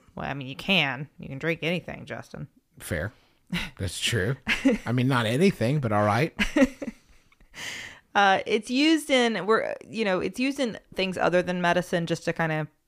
well I mean you can you can drink anything Justin fair that's true I mean not anything but all right uh, it's used in we' you know it's used in things other than medicine just to kind of